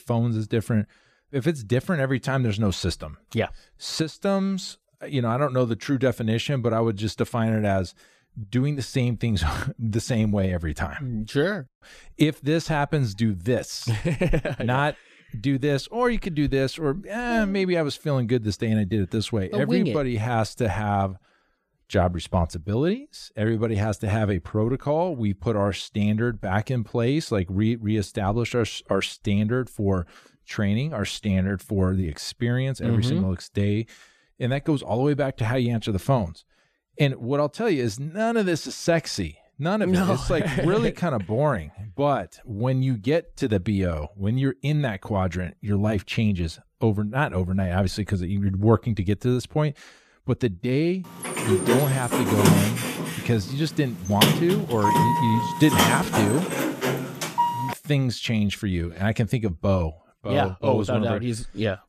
phones is different, if it's different every time there's no system. Yeah. Systems, you know, I don't know the true definition, but I would just define it as doing the same things the same way every time. Sure. If this happens, do this. Not do this, or you could do this, or eh, maybe I was feeling good this day and I did it this way. Everybody it. has to have job responsibilities. Everybody has to have a protocol. We put our standard back in place, like re reestablish our, our standard for training, our standard for the experience every mm-hmm. single day. And that goes all the way back to how you answer the phones. And what I'll tell you is, none of this is sexy. None of no. it's like really kind of boring, but when you get to the BO, when you're in that quadrant, your life changes over not overnight, obviously, because you're working to get to this point. But the day you don't have to go in because you just didn't want to, or you, you just didn't have to, you, things change for you. And I can think of Bo, Bo yeah, Bo is one doubt. of their, yeah